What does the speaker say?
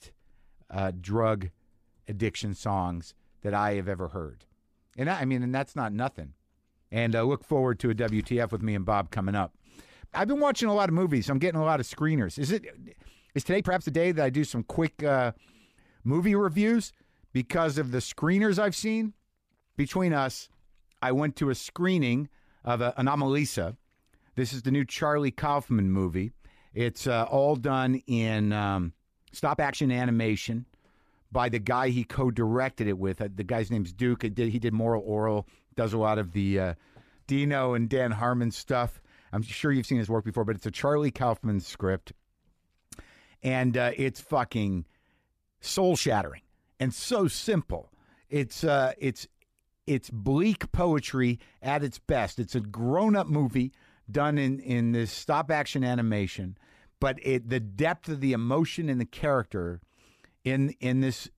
uh, drug addiction songs that I have ever heard and I, I mean and that's not nothing and I uh, look forward to a WTF with me and Bob coming up I've been watching a lot of movies I'm getting a lot of screeners is it is today perhaps the day that I do some quick uh, movie reviews because of the screeners I've seen between us I went to a screening of uh, Anomalisa this is the new Charlie Kaufman movie it's uh, all done in um, stop-action animation by the guy he co-directed it with, uh, the guy's name's Duke. Did, he did Moral Oral, does a lot of the uh, Dino and Dan Harmon stuff. I'm sure you've seen his work before, but it's a Charlie Kaufman script, and uh, it's fucking soul-shattering and so simple. It's, uh, it's it's bleak poetry at its best. It's a grown-up movie done in in this stop-action animation, but it the depth of the emotion in the character. In, in, this,